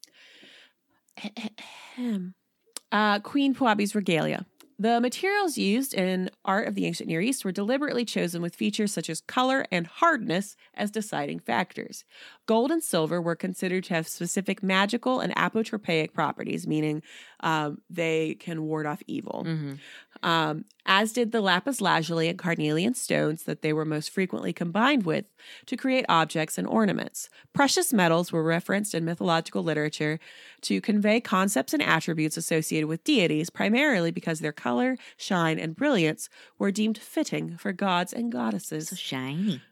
Ahem. Uh, Queen Puabi's regalia. The materials used in art of the ancient Near East were deliberately chosen with features such as color and hardness as deciding factors. Gold and silver were considered to have specific magical and apotropaic properties, meaning um, they can ward off evil. Mm-hmm. Um, as did the lapis lazuli and carnelian stones that they were most frequently combined with to create objects and ornaments. Precious metals were referenced in mythological literature to convey concepts and attributes associated with deities, primarily because their color, shine, and brilliance were deemed fitting for gods and goddesses. So shiny.